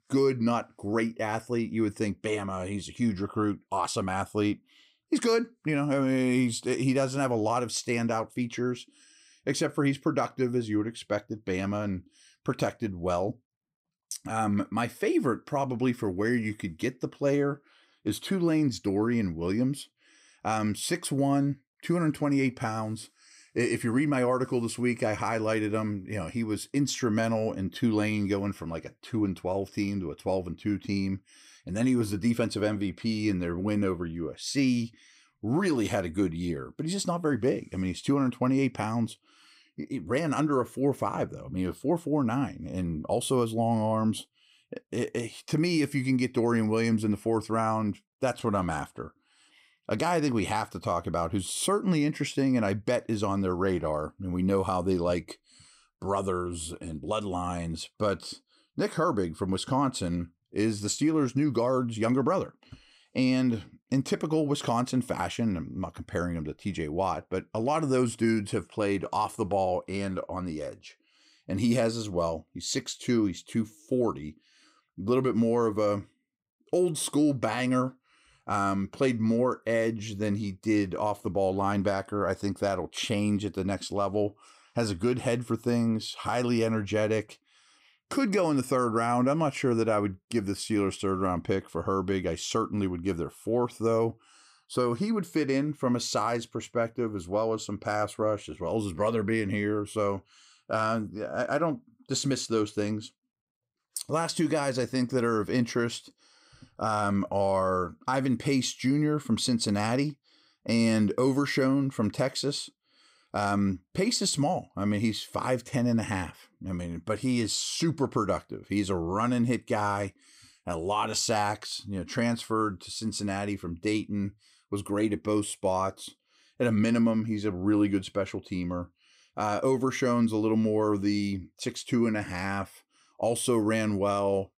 Good, not great athlete. You would think Bama, he's a huge recruit, awesome athlete. He's good. You know, I mean, he's, he doesn't have a lot of standout features, except for he's productive, as you would expect at Bama, and protected well um my favorite probably for where you could get the player is two lanes Dory Williams um six 228 pounds if you read my article this week I highlighted him you know he was instrumental in two lane going from like a two and 12 team to a 12 and two team and then he was the defensive MVP in their win over USC really had a good year but he's just not very big I mean he's 228 pounds. He ran under a 4-5, though. I mean a 4 9 and also has long arms. It, it, to me, if you can get Dorian Williams in the fourth round, that's what I'm after. A guy I think we have to talk about, who's certainly interesting and I bet is on their radar, I and mean, we know how they like brothers and bloodlines, but Nick Herbig from Wisconsin is the Steelers' new guard's younger brother and in typical wisconsin fashion i'm not comparing him to tj watt but a lot of those dudes have played off the ball and on the edge and he has as well he's 6'2 he's 240 a little bit more of a old school banger um, played more edge than he did off the ball linebacker i think that'll change at the next level has a good head for things highly energetic could go in the third round. I'm not sure that I would give the Steelers third round pick for Herbig. I certainly would give their fourth, though. So he would fit in from a size perspective, as well as some pass rush, as well as his brother being here. So uh, I don't dismiss those things. Last two guys I think that are of interest um, are Ivan Pace Jr. from Cincinnati and Overshone from Texas. Um, pace is small. I mean, he's five, ten and a half. I mean, but he is super productive. He's a run and hit guy, had a lot of sacks, you know, transferred to Cincinnati from Dayton, was great at both spots. At a minimum, he's a really good special teamer. Uh, overshone's a little more of the six, two and a half, also ran well,